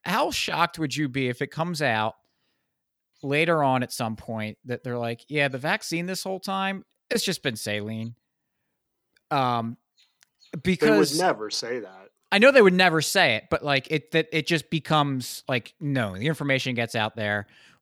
how shocked would you be if it comes out later on at some point that they're like yeah the vaccine this whole time it's just been saline um because I would never say that I know they would never say it, but like it that it just becomes like, no, the information gets out there,